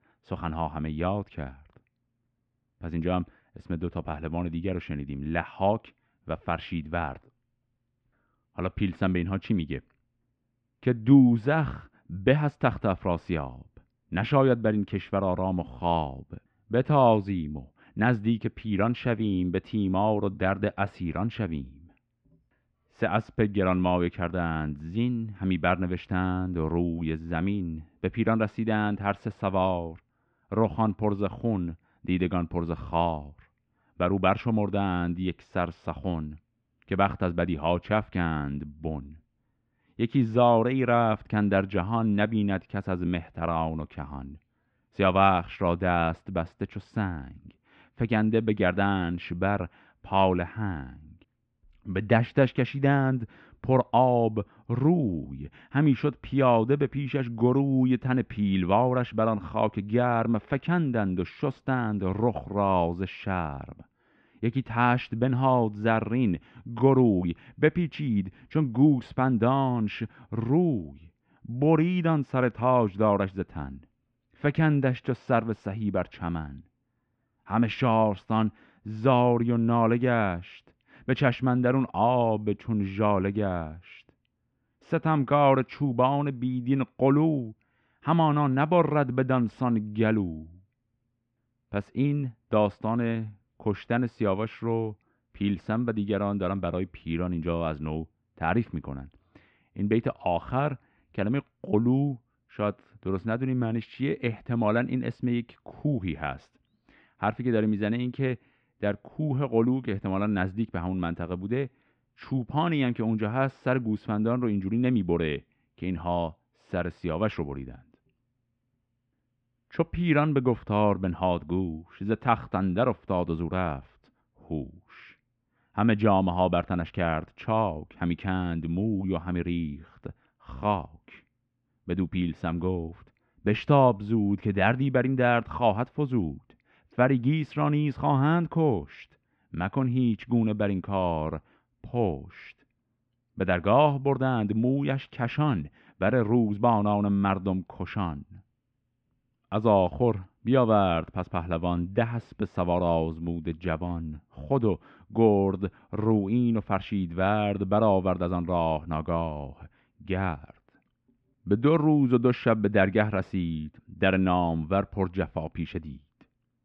سخنها همه یاد کرد پس اینجا هم اسم دو تا پهلوان دیگر رو شنیدیم لحاک و فرشید ورد حالا پیلسم به اینها چی میگه؟ که دوزخ به از تخت افراسیاب نشاید بر این کشور آرام و خواب به تازیم و نزدیک پیران شویم به تیمار و درد اسیران شویم سه اسب گران ماوی کردند زین همی برنوشتند و روی زمین به پیران رسیدند هر سه سوار روخان پرز خون دیدگان پرز خار بر او برشمردند یک سر سخون که وقت از بدی ها چفکند بن یکی زارهای رفت کن در جهان نبیند کس از مهتران و کهان سیاوخش را دست بسته چو سنگ فکنده به گردنش بر پال هنگ به دشتش کشیدند پر آب روی همیشد پیاده به پیشش گروی تن پیلوارش بران خاک گرم فکندند و شستند رخ راز شرب یکی تشت بنهاد زرین گروی بپیچید چون گوگس پندانش روی بریدان سر تاج دارش زتن فکندش چو سر و صحی بر چمن همه شارستان زاری و ناله گشت به چشمندرون آب چون جاله گشت ستمکار چوبان بیدین قلو همانا نبرد به دانسان گلو پس این داستان کشتن سیاوش رو پیلسن و دیگران دارن برای پیران اینجا از نو تعریف میکنن این بیت آخر کلمه قلو شاید درست ندونیم معنیش چیه احتمالا این اسم یک کوهی هست حرفی که داره میزنه این که در کوه قلو که احتمالا نزدیک به همون منطقه بوده چوپانی هم که اونجا هست سر گوسفندان رو اینجوری نمیبره که اینها سر سیاوش رو بریدن چو پیران به گفتار بنهاد گوش ز تخت اندر افتاد و زو رفت هوش همه جامه ها بر تنش کرد چاک همی کند موی و همی ریخت خاک به دو پیل سم گفت بشتاب زود که دردی بر این درد خواهد فزود فریگیس را نیز خواهند کشت مکن هیچ گونه بر این کار پشت به درگاه بردند مویش کشان بر روز با آنان مردم کشان از آخر بیاورد پس پهلوان دست به سوار آزمود جوان خود و گرد روین و فرشید ورد برآورد از آن راه ناگاه گرد به دو روز و دو شب به درگه رسید در نامور پر جفا پیش دید